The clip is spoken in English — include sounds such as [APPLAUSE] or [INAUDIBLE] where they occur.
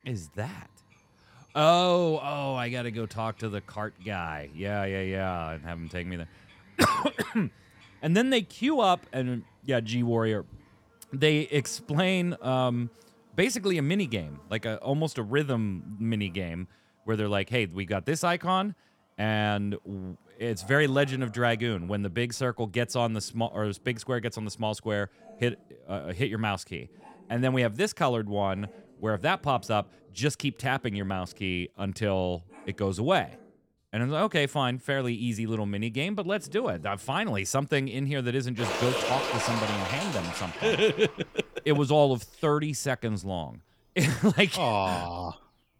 is that?" Oh, oh, I gotta go talk to the cart guy. Yeah, yeah, yeah, and have him take me there. [COUGHS] and then they queue up, and yeah, G Warrior. They explain, um, basically a mini game, like a almost a rhythm mini game, where they're like, "Hey, we got this icon." and it's very legend of dragoon when the big circle gets on the small or the big square gets on the small square hit uh, hit your mouse key and then we have this colored one where if that pops up just keep tapping your mouse key until it goes away and I'm like okay fine fairly easy little mini game but let's do it uh, finally something in here that isn't just go talk to somebody and hand them something [LAUGHS] it was all of 30 seconds long [LAUGHS] like Aww.